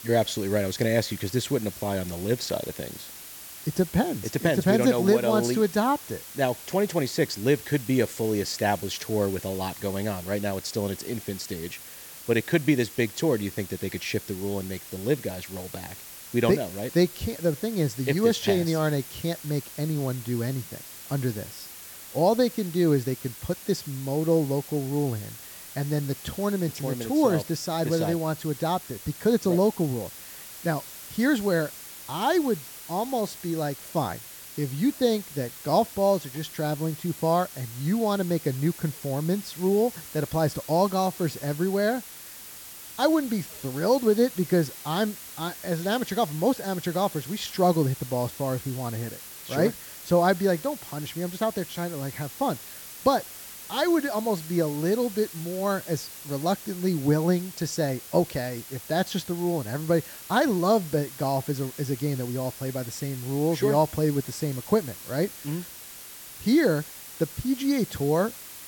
you're absolutely right i was going to ask you because this wouldn't apply on the live side of things it depends it depends, it depends. We don't if live wants early... to adopt it now 2026 live could be a fully established tour with a lot going on right now it's still in its infant stage but it could be this big tour do you think that they could shift the rule and make the live guys roll back we don't they, know right they can't the thing is the usj and the rna can't make anyone do anything under this all they can do is they can put this modal local rule in, and then the tournaments the tournament and the tours decide, decide whether they want to adopt it because it's a right. local rule. Now, here's where I would almost be like, fine. If you think that golf balls are just traveling too far and you want to make a new conformance rule that applies to all golfers everywhere. I wouldn't be thrilled with it because I'm I, as an amateur golfer. Most amateur golfers, we struggle to hit the ball as far as we want to hit it, right? Sure. So I'd be like, "Don't punish me. I'm just out there trying to like have fun." But I would almost be a little bit more as reluctantly willing to say, "Okay, if that's just the rule." And everybody, I love golf is a is a game that we all play by the same rules. Sure. We all play with the same equipment, right? Mm-hmm. Here, the PGA Tour